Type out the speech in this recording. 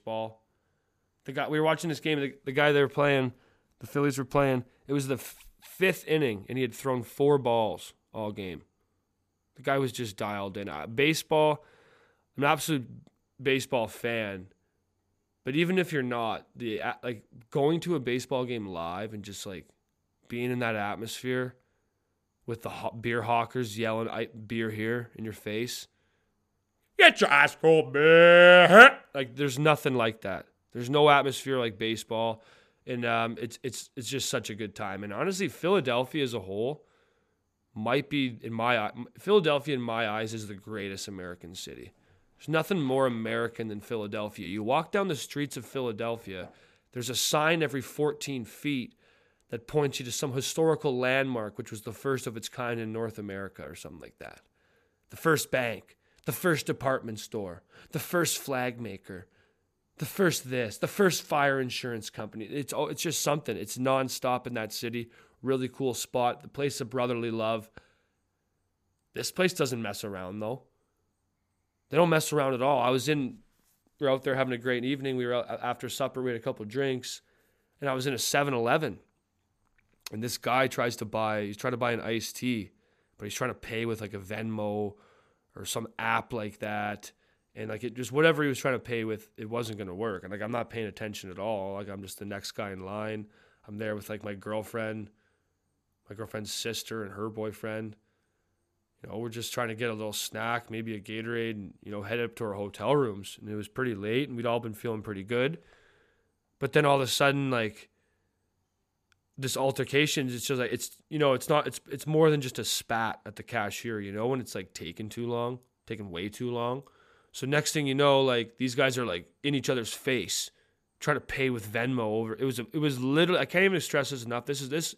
the guy we were watching this game. The, the guy they were playing, the Phillies were playing. It was the f- fifth inning, and he had thrown four balls all game. The guy was just dialed in. Baseball, I'm an absolute b- baseball fan. But even if you're not the like going to a baseball game live and just like being in that atmosphere with the ho- beer hawkers yelling I- beer here in your face. Get your ass cold, man! Like, there's nothing like that. There's no atmosphere like baseball, and um, it's it's it's just such a good time. And honestly, Philadelphia as a whole might be in my eye, Philadelphia in my eyes is the greatest American city. There's nothing more American than Philadelphia. You walk down the streets of Philadelphia, there's a sign every 14 feet that points you to some historical landmark, which was the first of its kind in North America, or something like that. The first bank the first department store the first flag maker the first this the first fire insurance company it's it's just something it's nonstop in that city really cool spot the place of brotherly love this place doesn't mess around though they don't mess around at all i was in we're out there having a great evening we were out after supper we had a couple of drinks and i was in a 7-eleven and this guy tries to buy he's trying to buy an iced tea but he's trying to pay with like a venmo or some app like that. And like, it just whatever he was trying to pay with, it wasn't gonna work. And like, I'm not paying attention at all. Like, I'm just the next guy in line. I'm there with like my girlfriend, my girlfriend's sister, and her boyfriend. You know, we're just trying to get a little snack, maybe a Gatorade, and you know, head up to our hotel rooms. And it was pretty late, and we'd all been feeling pretty good. But then all of a sudden, like, this altercation, it's just like, it's, you know, it's not, it's, it's more than just a spat at the cashier, you know, when it's like taking too long, taking way too long. So next thing you know, like these guys are like in each other's face, trying to pay with Venmo over. It was, a, it was literally, I can't even stress this enough. This is, this